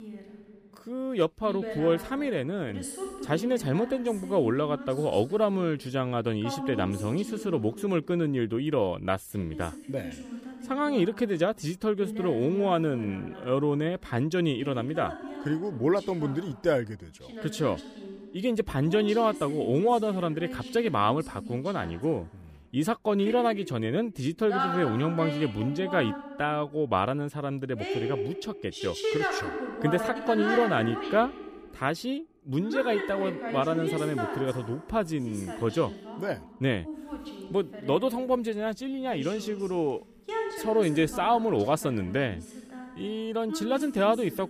여파로 9월 3일에는 자신의 잘못된 정보가 올라갔다고 억울함을 주장하던 20대 남성이 스스로 목숨을 끊는 일도 일어났습니다. 네 상황이 이렇게 되자 디지털 교수들을 옹호하는 여론의 반전이 일어납니다. 그리고 몰랐던 분들이 이때 알게 되죠. 그렇죠. 이게 이제 반전이 일어났다고 옹호하던 사람들이 갑자기 마음을 바꾼 건 아니고, 음. 이 사건이 일어나기 전에는 디지털 교도소의 운영 방식에 문제가 있다고 말하는 사람들의 목소리가 묻혔겠죠. 그렇죠. 근데 사건이 일어나니까 다시 문제가 있다고 말하는 사람의 목소리가 더 높아진 거죠. 네. 네. 뭐, 너도 성범죄냐 찔리냐 이런 식으로 서로 이제 싸움을 오갔었는데, 이런 질낮진 대화도